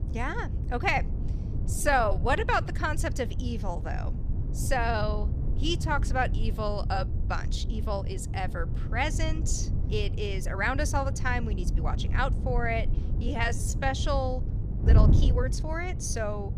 yeah okay so what about the concept of evil though so he talks about evil a bunch evil is ever present it is around us all the time we need to be watching out for it he has special little keywords for it so